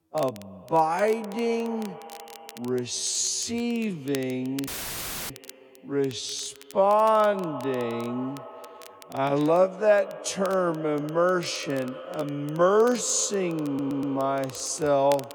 abiding, receiving, responding. I love that term immersion immersing myself